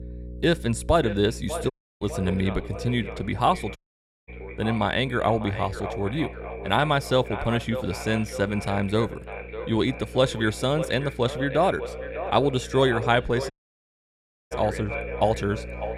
If, in spite of this, you still listen to me, but continue to be hostile towards then in my anger I will be hostile toward you, and I myself will punish you for the sins seven times over. You will eat the flesh of your sons and the flesh of your daughters. I will destroy your high places, incense altars,